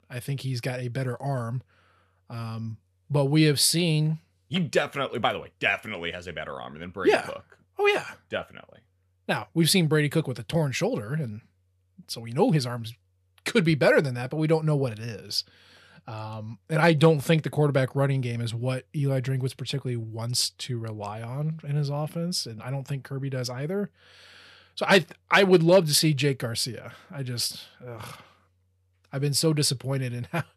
I think he's got a better arm, um, but we have seen. He definitely by the way, definitely has a better arm than Brady yeah. Cook. Oh yeah. Definitely. Now, we've seen Brady Cook with a torn shoulder and so we know his arms could be better than that, but we don't know what it is. Um and I don't think the quarterback running game is what Eli Drinkwitz particularly wants to rely on in his offense. And I don't think Kirby does either. So I I would love to see Jake Garcia. I just ugh. I've been so disappointed in how